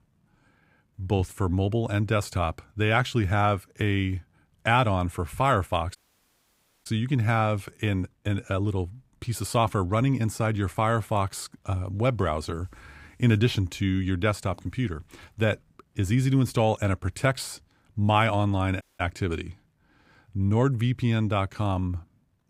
both for mobile and desktop. They actually have a Add on for Firefox so you can have in, in a little piece of software running inside your Firefox uh, web browser in addition to your desktop computer that is easy to install and it protects my online activity. NordVPN.com